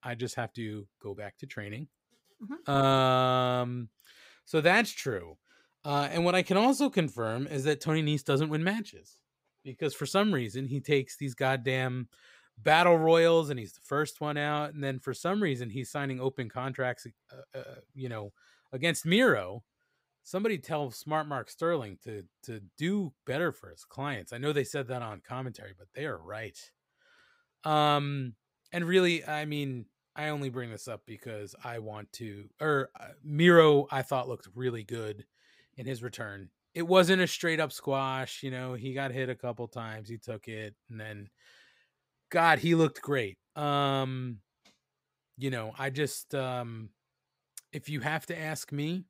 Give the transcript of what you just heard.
I just have to go back to training. Mm-hmm. Um so that's true. Uh and what I can also confirm is that Tony Nice doesn't win matches. Because for some reason he takes these goddamn Battle royals, and he's the first one out. And then for some reason, he's signing open contracts. Uh, uh, you know, against Miro, somebody tell Smart Mark Sterling to to do better for his clients. I know they said that on commentary, but they are right. Um, and really, I mean, I only bring this up because I want to. Or uh, Miro, I thought looked really good in his return. It wasn't a straight up squash. You know, he got hit a couple times. He took it, and then. God, he looked great. Um, you know, I just um if you have to ask me,